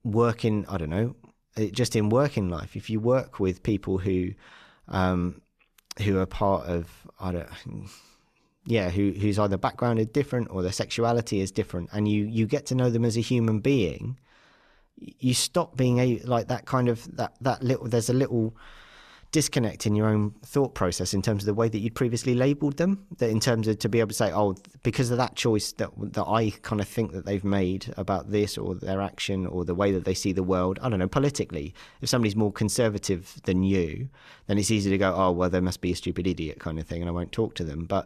working, I don't know, it, just in working life, if you work with people who um, who are part of, I don't. know, yeah, who, who's either background is different or their sexuality is different, and you, you get to know them as a human being, you stop being a, like that kind of that that little. There's a little. Disconnect in your own thought process in terms of the way that you'd previously labeled them, that in terms of to be able to say, oh, because of that choice that that I kind of think that they've made about this or their action or the way that they see the world, I don't know, politically, if somebody's more conservative than you, then it's easy to go, oh, well, they must be a stupid idiot kind of thing and I won't talk to them. But